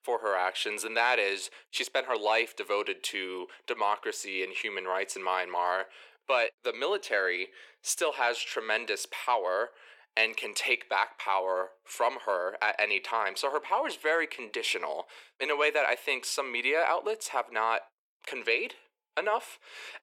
for her actions and that is she spent her life devoted to democracy and human rights in myanmar but the military still has tremendous power and can take back power from her at any time so her power is very conditional in a way that i think some media outlets have not conveyed Enough,